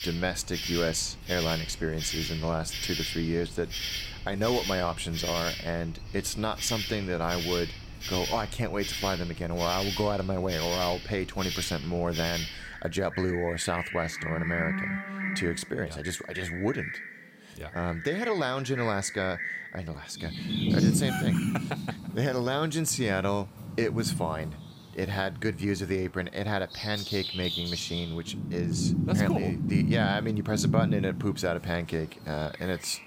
domestic us airline experiences in the last two to three years that i know what my options are and it's not something that i would Go! Oh, I can't wait to fly them again. Or I will go out of my way. Or I will pay twenty percent more than a JetBlue or a Southwest or an American to experience. Yeah. I just, I just wouldn't. Yeah. Um, they had a lounge in Alaska. In Alaska, I did the same thing. they had a lounge in Seattle. It was fine. It had good views of the apron. It had a pancake making machine, which is that's apparently cool. The yeah, I mean, you press a button and it poops out a pancake, uh and it's